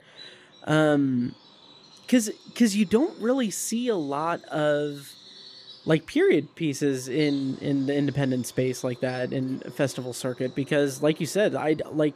um because because you don't really see a lot of like period pieces in in the independent space like that in festival circuit because like you said i